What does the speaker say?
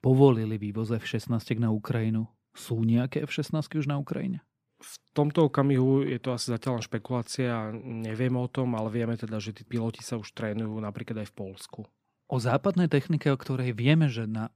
povolili vývoz F-16 na Ukrajinu. Sú nejaké F-16 už na Ukrajine? V tomto okamihu je to asi zatiaľ len špekulácia. Nevieme o tom, ale vieme teda, že tí piloti sa už trénujú napríklad aj v Polsku. O západnej technike, o ktorej vieme, že na